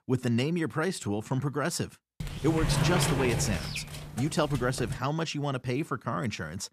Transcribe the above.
with the Name Your Price tool from Progressive. It works just the way it sounds. You tell Progressive how much you want to pay for car insurance,